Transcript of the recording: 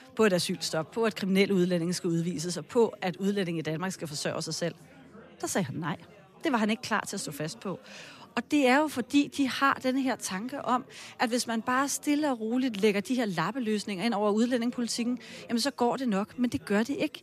på et asylstop, på at kriminelle udlændinge skal udvises, og på at udlændinge i Danmark skal forsørge sig selv. Der sagde han nej. Det var han ikke klar til at stå fast på. Og det er jo fordi, de har denne her tanke om, at hvis man bare stille og roligt lægger de her lappeløsninger ind over udlændingepolitikken, jamen så går det nok, men det gør det ikke.